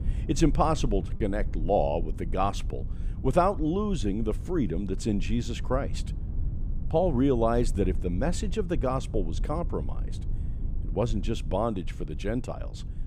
It's impossible to connect law with the gospel without losing the freedom that's in Jesus Christ. Paul realized that if the message of the gospel was compromised, it wasn't just bondage for the Gentiles,